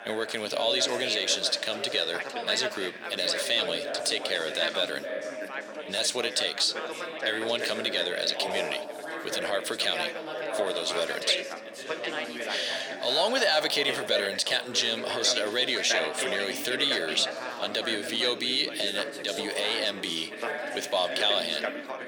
And working with all these organizations to come together as a group and as a family to take care of that veteran. And that's what it takes everyone coming together as a community within Hartford County for those veterans. Along with advocating for veterans, Captain Jim hosted a radio show for nearly 30 years on WVOB and WAMB with Bob Callahan.